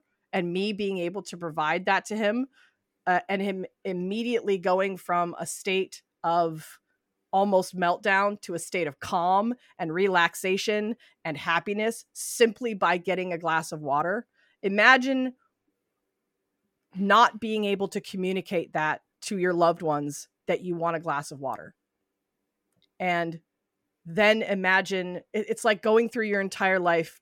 and me being able to provide that to him, uh, and him immediately going from a state of almost meltdown to a state of calm and relaxation and happiness simply by getting a glass of water imagine not being able to communicate that to your loved ones that you want a glass of water and then imagine it's like going through your entire life